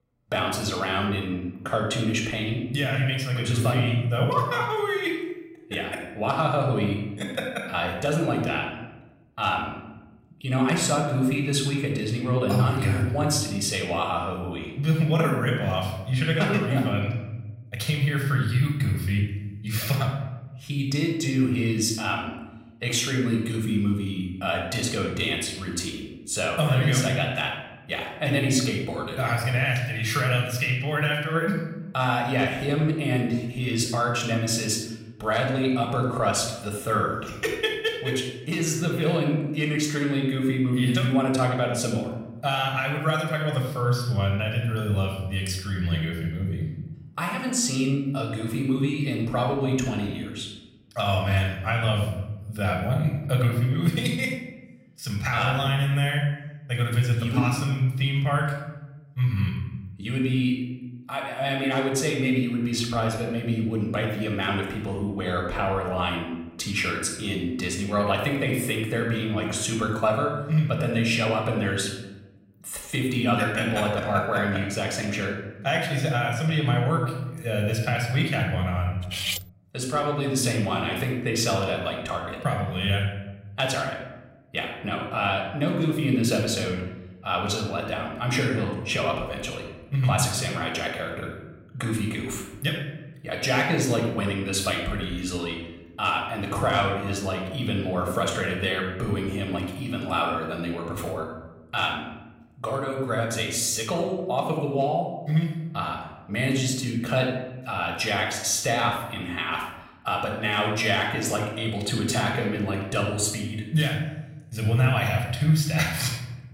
bounces around in cartoonish pain. Yeah, he makes like which a goofy, goofy the wahhooey. yeah wah-ha-ha-hooey. Uh, it doesn't like that, um you know, I saw goofy this week at Disney World and oh not God. even once did he say wah-ha-ha-hooey. what a ripoff. you should have got a I refund. Know. I came here for you, goofy, you fuck he did do his um extremely goofy movie uh, disco dance routine, so oh, at least go. I got that, yeah, and did then he, he skateboarded. I was gonna ask did he shred on the skateboard afterward, uh yeah, him and his arch nemesis. Bradley Uppercrust III, which is the villain in Extremely Goofy Movie. Yeah. Do you want to talk about it some more? Uh, I would rather talk about the first one. I didn't really love the Extremely Goofy Movie. I haven't seen a Goofy Movie in probably 20 years. Oh, man. I love that one. A Goofy Movie. some power um, line in there. They go to visit the Possum would, theme park. Mm-hmm. You would be... I, I mean, I would say maybe you would be surprised, but maybe you wouldn't by the amount of people who wear power line t shirts in Disney World. I think they think they're being like super clever, mm-hmm. but then they show up and there's 50 other people at the park wearing the exact same shirt. I actually, uh, somebody at my work uh, this past week had one on. It's probably the same one. I think they sell it at like Target. Probably, yeah. That's all right. Yeah, no. Uh, no Goofy in this episode, uh, which is a letdown. I'm sure he'll show up eventually. Mm-hmm. Classic Samurai Jack character. Goofy goof. Yep. Yeah. Jack is like winning this fight pretty easily. Uh, and the crowd is like even more frustrated there, booing him like even louder than they were before. Um, Gardo grabs a sickle off of the wall, mm-hmm. uh, manages to cut, uh, Jack's staff in half. Uh, but now Jack is like able to attack him in like double speed. Yeah. He's like, well, now I have two staffs.